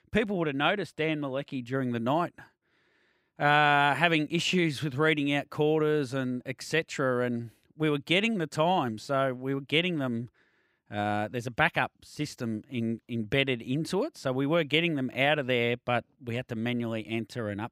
People would have noticed Dan Malecki during the night uh, having issues with reading out quarters and etc. And we were getting the time. So we were getting them. Uh, there's a backup system in, embedded into it. So we were getting them out of there, but we had to manually enter and